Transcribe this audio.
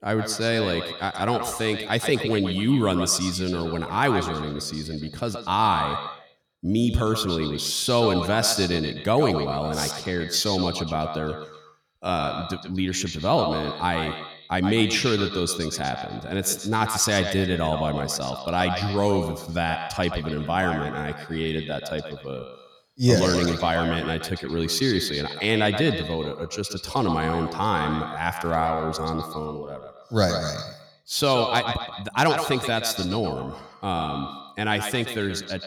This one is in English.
I would say, like I, I don't think I think when you run the season or when I was running the season, because I, me personally, was so invested in it going well and I cared so much about their. Uh, d- leadership development. I I made sure that those things happened, and it's not to say I did it all by myself, but I drove that type of an environment, and I created that type of a, yeah. a learning environment, and I took it really seriously, and, and I did devote a, just a ton of my own time after hours on the phone, or whatever. Right, right. So I I don't think that's the norm, um, and I think there's a